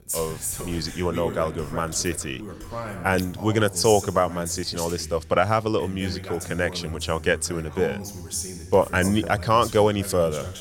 of music. You are No Gallagher of Man City. And we're going to talk about Man City and all this stuff, but I have a little musical connection, which I'll get to in a bit. But okay. I, ne- I can't go any further